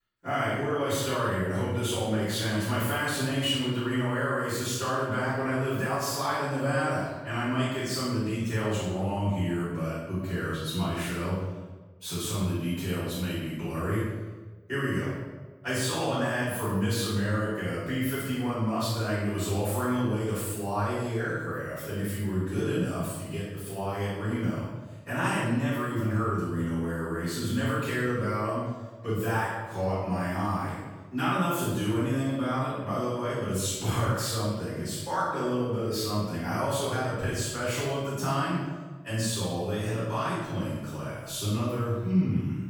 All right, where do I start here? And I hope this all makes sense. My fascination with the Reno Air Races started back when I lived outside of Nevada. And I might get some of the details wrong here, but who cares? It's my show. So some of the details may be blurry. Here we go i saw an ad for miss america p 51 mustang that was offering a way to fly the aircraft and if you were good enough to get to fly at reno and i had never even heard of the reno air races never cared about them but that caught my eye. not enough to do anything about it by the way but it sparked something it sparked a little bit of something i also had a pit special at the time and saw they had a biplane class another hmm